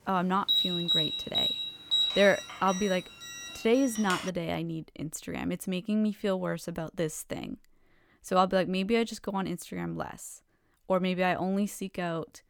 oh, I'm not feeling great today. There I'll be like, today is not the day I need Instagram. It's making me feel worse about this thing. So I'll be like, maybe I just go on Instagram less. Or maybe I only seek out